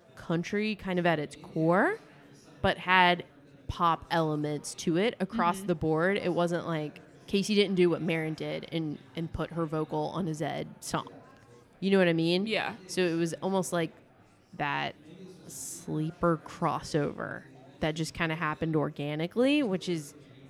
country kind of at its core but had pop elements to it across mm-hmm. the board. It wasn't like Casey didn't do what Marin did and and put her vocal on a Z song. you know what I mean Yeah so it was almost like, that sleeper crossover that just kind of happened organically which is